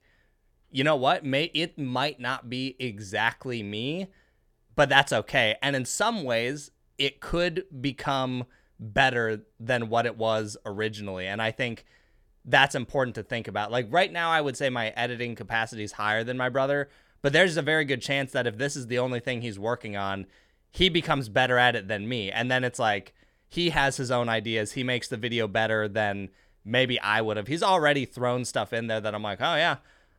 you know what may it might not be exactly me but that's okay and in some ways it could become better than what it was originally and i think that's important to think about like right now i would say my editing capacity is higher than my brother but there's a very good chance that if this is the only thing he's working on he becomes better at it than me and then it's like he has his own ideas. He makes the video better than maybe I would have. He's already thrown stuff in there that I'm like, oh, yeah,